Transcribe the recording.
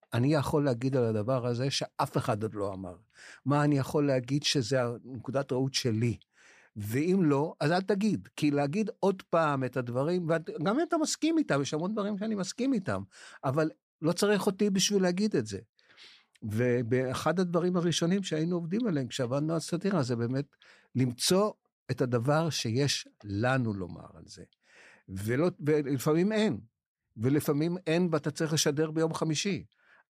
אני יכול להגיד על הדבר הזה שאף אחד עוד לא אמר? מה אני יכול להגיד שזה נקודת ראות שלי? ואם לא, אז אל תגיד. כי להגיד עוד פעם את הדברים, וגם אם אתה מסכים איתם, יש המון דברים שאני מסכים איתם, אבל לא צריך אותי בשביל להגיד את זה. ובאחד הדברים הראשונים שהיינו עובדים עליהם כשעבדנו על סטטירה זה באמת למצוא את הדבר שיש לנו לומר על זה. ולא, ולפעמים אין, ולפעמים אין ואתה צריך לשדר ביום חמישי.